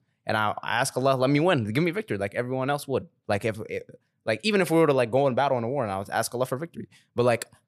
And I, I ask Allah, let me win. Give me victory like everyone else would. Like, if, it, like even if we were to, like, go in battle in a war and I would ask Allah for victory. But, like,